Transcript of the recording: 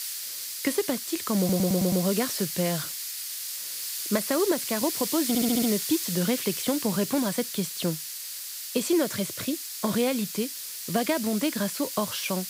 que se passe-t-il quand mon regard se perd Massao Mascaro propose une piste de réflexion pour répondre à cette question. Et si notre esprit, en réalité, vagabondait grâce au hors champ